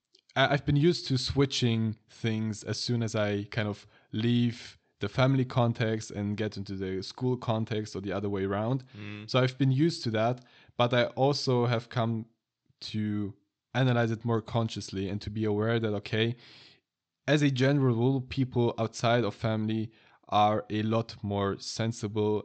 i've been used to switching things as soon as i kind of leave the family context and get into the school context or the other way around mm. so i've been used to that but i also have come to analyze it more consciously and to be aware that okay as a general rule people outside of family are a lot more sensible